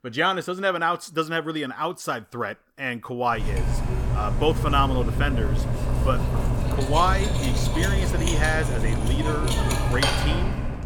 but Giannis doesn't have an out. Doesn't have really an outside threat. And Kawhi is uh, both phenomenal defenders, but Kawhi, the experience that he has as a leader of a great team,